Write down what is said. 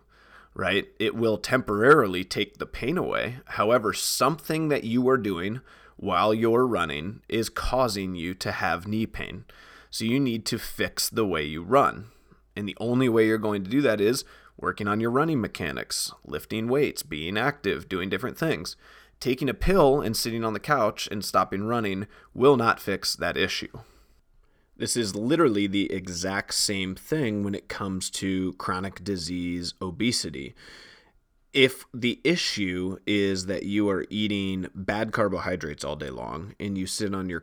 right? It will temporarily take the pain away. However, something that you are doing while you're running is causing you to have knee pain. So, you need to fix the way you run. And the only way you're going to do that is. Working on your running mechanics, lifting weights, being active, doing different things. Taking a pill and sitting on the couch and stopping running will not fix that issue. This is literally the exact same thing when it comes to chronic disease obesity. If the issue is that you are eating bad carbohydrates all day long and you sit on